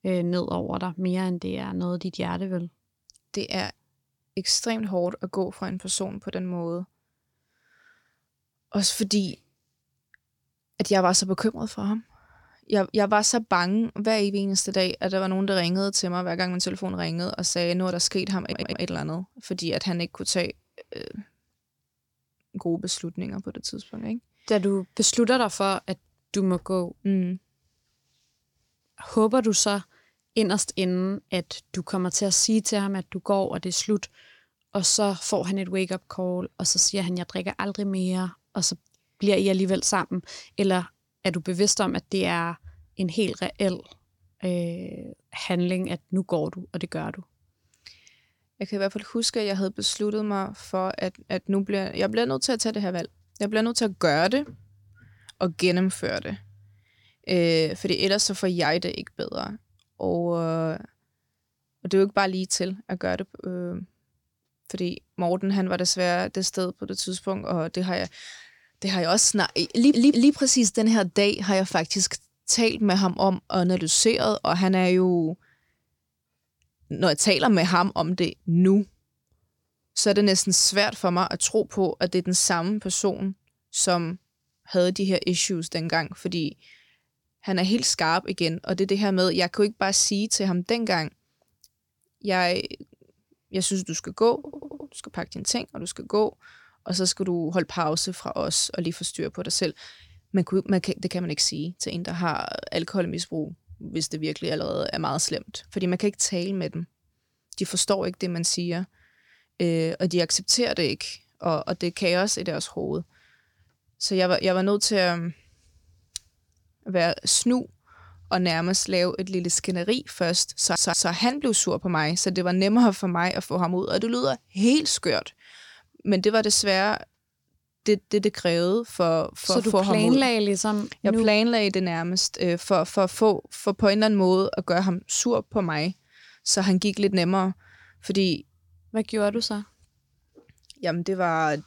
øh, ned over dig mere, end det er noget, dit hjerte vil. Det er ekstremt hårdt at gå for en person på den måde. Også fordi at jeg var så bekymret for ham. Jeg, jeg var så bange hver eneste dag, at der var nogen der ringede til mig hver gang min telefon ringede og sagde nu er der sket ham et eller andet, fordi at han ikke kunne tage øh, gode beslutninger på det tidspunkt. Ikke? Da du beslutter dig for at du må gå, mm, håber du så inderst inden, at du kommer til at sige til ham, at du går og det er slut, og så får han et wake-up call og så siger han, jeg drikker aldrig mere og så bliver I alligevel sammen, eller er du bevidst om, at det er en helt reel øh, handling, at nu går du, og det gør du? Jeg kan i hvert fald huske, at jeg havde besluttet mig for, at, at nu bliver. Jeg bliver nødt til at tage det her valg. Jeg bliver nødt til at gøre det og gennemføre det. Øh, fordi ellers så får jeg det ikke bedre. Og, og det er jo ikke bare lige til at gøre det. Øh, fordi Morten, han var desværre det sted på det tidspunkt, og det har jeg det har jeg også nej, Lige præcis den her dag har jeg faktisk talt med ham om og analyseret, og han er jo... Når jeg taler med ham om det nu, så er det næsten svært for mig at tro på, at det er den samme person, som havde de her issues dengang, fordi han er helt skarp igen, og det er det her med, jeg kunne ikke bare sige til ham dengang, jeg, jeg synes, du skal gå, du skal pakke dine ting, og du skal gå, og så skulle du holde pause fra os og lige få styr på dig selv. Man kan det kan man ikke sige til en, der har alkoholmisbrug, hvis det virkelig allerede er meget slemt. Fordi man kan ikke tale med dem. De forstår ikke det, man siger. Øh, og de accepterer det ikke. Og, og det er kaos i deres hoved. Så jeg var, jeg var nødt til at være snu og nærmest lave et lille skænderi først. Så han blev sur på mig, så det var nemmere for mig at få ham ud. Og det lyder helt skørt. Men det var desværre det, det, det krævede for for Så at du få planlagde ham ligesom nu? Jeg planlagde det nærmest øh, for, for, at få, for på en eller anden måde at gøre ham sur på mig, så han gik lidt nemmere. Fordi, Hvad gjorde du så? Jamen, det var,